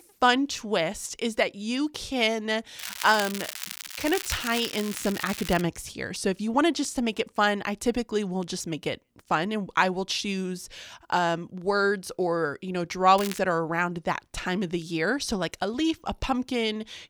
fun twist is that you can um, Kind of tie in some academics here. So if you want to just to make it fun, I typically will just make it fun, and I will choose um, words or you know drawings that are around that time of the year. So like a leaf, a pumpkin,